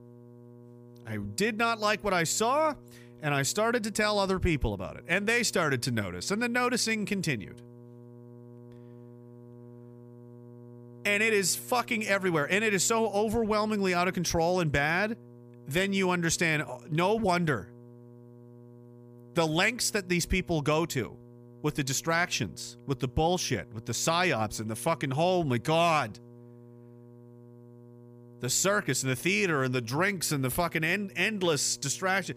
i did not like what i saw and i started to tell other people about it and they started to notice and the noticing continued and it is fucking everywhere and it is so overwhelmingly out of control and bad then you understand no wonder the lengths that these people go to with the distractions, with the bullshit, with the psyops and the fucking home, oh my God. The circus and the theater and the drinks and the fucking en- endless distraction.